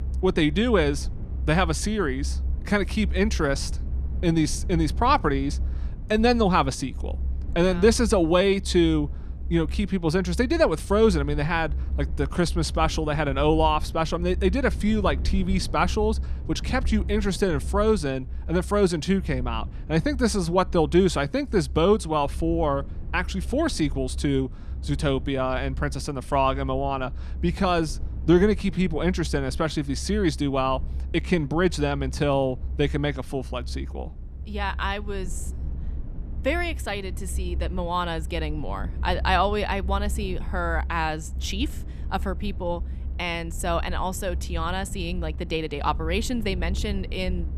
what they do is they have a series, kind of keep interest in these in these properties, and then they'll have a sequel. And then uh-huh. this is a way to you know, keep people's interest. They did that with Frozen. I mean, they had like the Christmas special, they had an Olaf special. I mean, they, they did a few like TV specials, which kept you interested in Frozen. And then Frozen 2 came out. And I think this is what they'll do. So I think this bodes well for actually four sequels to Zootopia and Princess and the Frog and Moana because they're going to keep people interested, especially if these series do well. It can bridge them until they can make a full fledged sequel. Yeah, I was very excited to see that moana is getting more i, I always i want to see her as chief of her people and so and also tiana seeing like the day-to-day operations they mentioned in